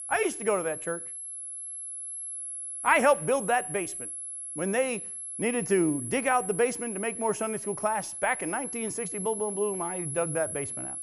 I used to go to that church. I helped build that basement. When they needed to dig out the basement to make more Sunday school class back in 1960, boom, boom, boom, I dug that basement out.